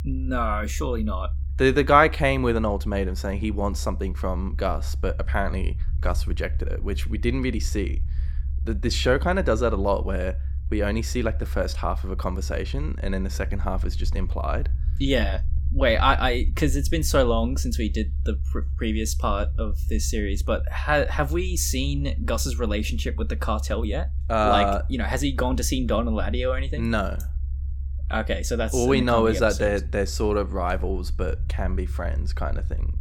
No, surely not. The the guy came with an ultimatum saying he wants something from Gus, but apparently Gus rejected it, which we didn't really see. The, this show kind of does that a lot, where. We only see like the first half of a conversation, and then the second half is just implied. Yeah, wait, I, I, because it's been so long since we did the pr- previous part of this series. But ha- have we seen Gus's relationship with the cartel yet? Uh, like, you know, has he gone to see Don Laddie or anything? No. Okay, so that's all we the know is that they're, they're sort of rivals but can be friends kind of thing.